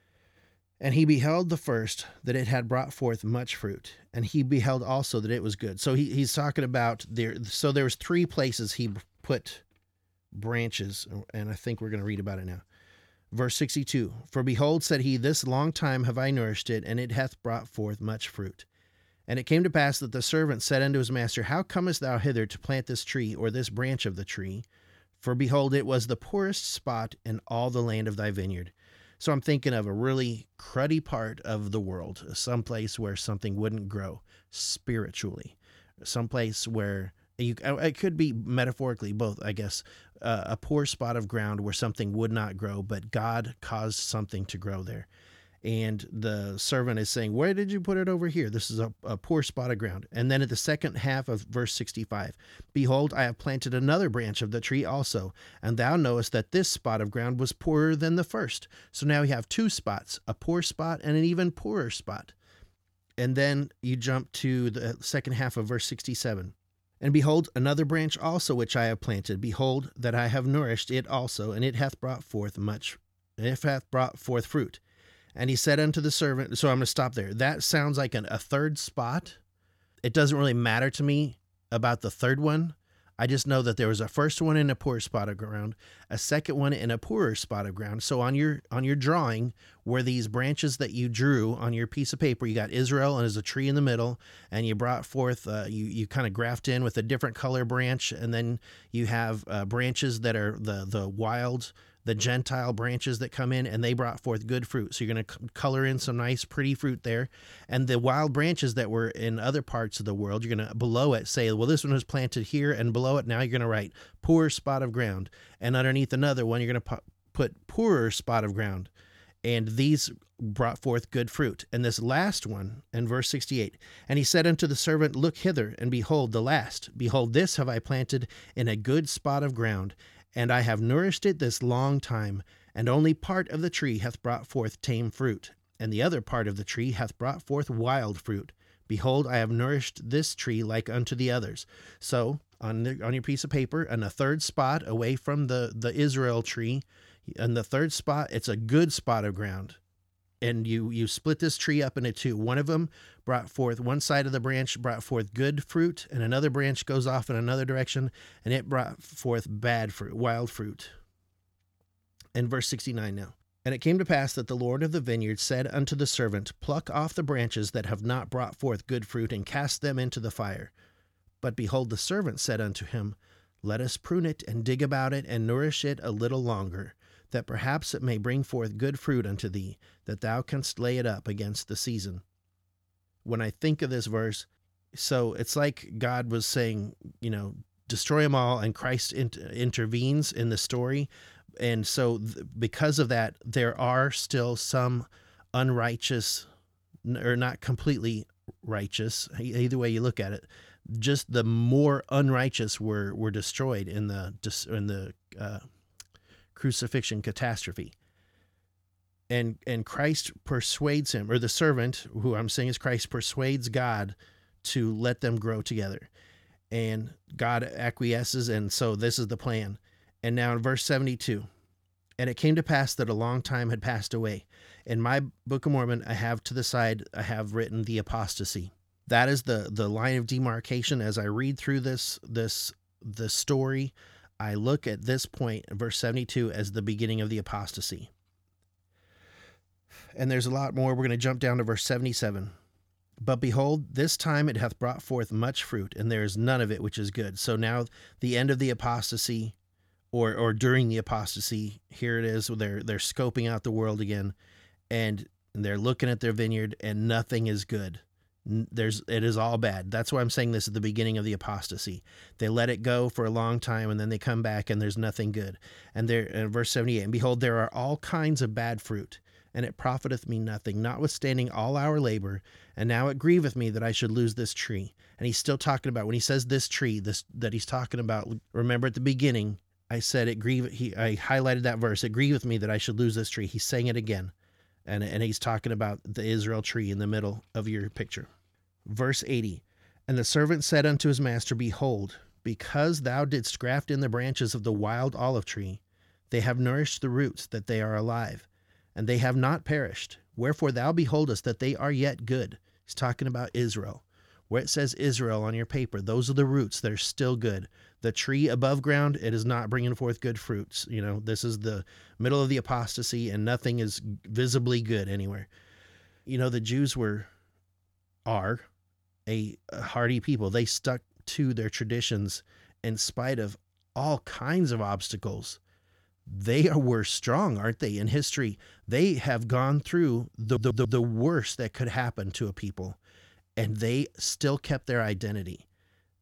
And he beheld the first that it had brought forth much fruit and he beheld also that it was good. So he, he's talking about there. So there was three places he put branches and I think we're going to read about it now. Verse 62, for behold, said he, this long time have I nourished it and it hath brought forth much fruit. And it came to pass that the servant said unto his master, how comest thou hither to plant this tree or this branch of the tree? For behold, it was the poorest spot in all the land of thy vineyard so i'm thinking of a really cruddy part of the world some place where something wouldn't grow spiritually some place where you it could be metaphorically both i guess uh, a poor spot of ground where something would not grow but god caused something to grow there and the servant is saying where did you put it over here this is a, a poor spot of ground and then at the second half of verse 65 behold i have planted another branch of the tree also and thou knowest that this spot of ground was poorer than the first so now we have two spots a poor spot and an even poorer spot and then you jump to the second half of verse 67 and behold another branch also which i have planted behold that i have nourished it also and it hath brought forth much and it hath brought forth fruit and he said unto the servant, "So I'm going to stop there. That sounds like an, a third spot. It doesn't really matter to me about the third one. I just know that there was a first one in a poor spot of ground, a second one in a poorer spot of ground. So on your on your drawing, were these branches that you drew on your piece of paper, you got Israel and there's a tree in the middle, and you brought forth, uh, you, you kind of graphed in with a different color branch, and then you have uh, branches that are the the wild." The Gentile branches that come in and they brought forth good fruit. So you're going to c- color in some nice, pretty fruit there. And the wild branches that were in other parts of the world, you're going to below it say, Well, this one was planted here, and below it now you're going to write poor spot of ground. And underneath another one, you're going to pu- put poorer spot of ground. And these brought forth good fruit. And this last one in verse 68 And he said unto the servant, Look hither, and behold, the last. Behold, this have I planted in a good spot of ground. And I have nourished it this long time, and only part of the tree hath brought forth tame fruit, and the other part of the tree hath brought forth wild fruit. Behold, I have nourished this tree like unto the others. So, on, the, on your piece of paper, and a third spot away from the, the Israel tree, and the third spot, it's a good spot of ground. And you, you split this tree up into two. One of them brought forth, one side of the branch brought forth good fruit, and another branch goes off in another direction, and it brought forth bad fruit, wild fruit. And verse 69 now. And it came to pass that the Lord of the vineyard said unto the servant, Pluck off the branches that have not brought forth good fruit, and cast them into the fire. But behold, the servant said unto him, Let us prune it, and dig about it, and nourish it a little longer that perhaps it may bring forth good fruit unto thee, that thou canst lay it up against the season. When I think of this verse, so it's like God was saying, you know, destroy them all. And Christ inter- intervenes in the story. And so th- because of that, there are still some unrighteous or not completely righteous. Either way you look at it, just the more unrighteous were, were destroyed in the, in the, uh, crucifixion catastrophe and and Christ persuades him or the servant who I'm saying is Christ persuades God to let them grow together and God acquiesces and so this is the plan and now in verse 72 and it came to pass that a long time had passed away in my book of mormon i have to the side i have written the apostasy that is the the line of demarcation as i read through this this the story I look at this point verse 72 as the beginning of the apostasy. And there's a lot more we're going to jump down to verse 77. But behold, this time it hath brought forth much fruit and there is none of it which is good. So now the end of the apostasy or or during the apostasy, here it is where they're they're scoping out the world again and they're looking at their vineyard and nothing is good. There's it is all bad. That's why I'm saying this at the beginning of the apostasy. They let it go for a long time, and then they come back, and there's nothing good. And there, and verse 78, and behold, there are all kinds of bad fruit, and it profiteth me nothing, notwithstanding all our labor. And now it grieveth me that I should lose this tree. And he's still talking about when he says this tree, this that he's talking about. Remember, at the beginning, I said it grieve. He, I highlighted that verse. It with me that I should lose this tree. He's saying it again, and and he's talking about the Israel tree in the middle of your picture. Verse 80 And the servant said unto his master, Behold, because thou didst graft in the branches of the wild olive tree, they have nourished the roots that they are alive, and they have not perished. Wherefore thou beholdest that they are yet good. He's talking about Israel, where it says Israel on your paper. Those are the roots that are still good. The tree above ground, it is not bringing forth good fruits. You know, this is the middle of the apostasy, and nothing is visibly good anywhere. You know, the Jews were, are, a hardy people they stuck to their traditions in spite of all kinds of obstacles they were strong aren't they in history they have gone through the worst that could happen to a people and they still kept their identity